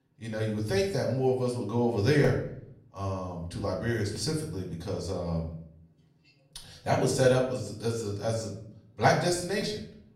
You know, you would think that more of us would go over there um, to Liberia specifically because um, that was set up as, as, a, as a black destination.